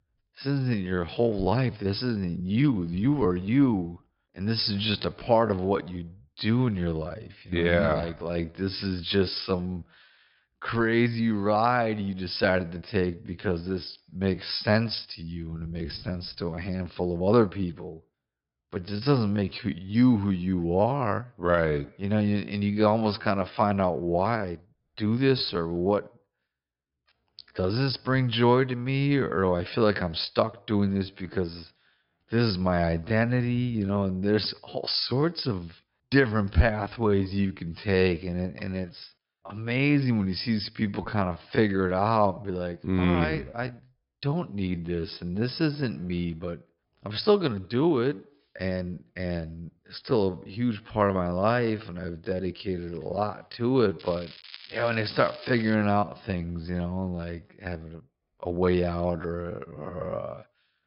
this isn't your whole life this isn't you you are you and this is just a part of what you do in your life. You know? Yeah, like, like this is just some crazy ride you decided to take because this makes sense to you and it makes sense to a handful of other people. But this doesn't make you who you are, right? You know, and you almost kind of find out why I do this or what does this bring joy to me or do I feel like I'm stuck doing this because this is my identity? You know, and there's all sorts of different pathways you can take, and and it's amazing when you see these people kind of figure it out and be like, mm. oh, I, I don't need this and this isn't me, but. I'm still gonna do it and and it's still a huge part of my life, and I've dedicated a lot to it. But yeah, you know, when they start figuring out things, you know, like having a, a way out or, or uh,